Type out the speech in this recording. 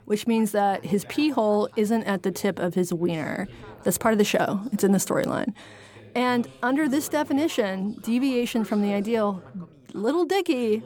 which means that his pee hole isn't at the tip of his wiener. That's part of the show. It's in the storyline. And under this definition, deviation from the ideal, little Dicky,